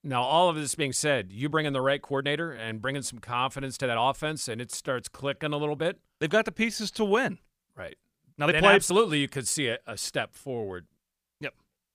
Now all of this being said, you bring in the right coordinator and bring in some confidence to that offense, and it starts clicking a little bit. They've got the pieces to win, right? Now they play absolutely. You could see a a step forward. Yep. In